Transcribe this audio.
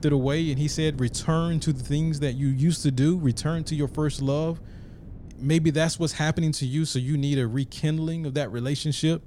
away and he said return to the things that you used to do return to your first love maybe that's what's happening to you so you need a rekindling of that relationship